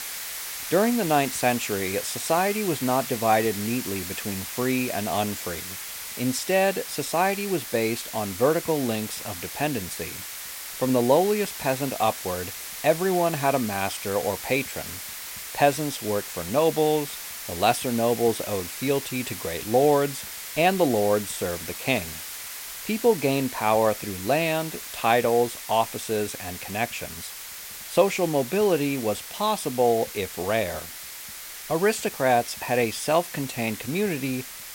During the ninth century, society was not divided neatly between free and unfree. Instead, society was based on vertical links of dependency. From the lowliest peasant upward, everyone had a master or patron. Peasants worked for nobles, the lesser nobles owed fealty to great lords, and the lords served the king. People gained power through land, titles, offices, and connections. Social mobility was possible if rare. Aristocrats had a self contained community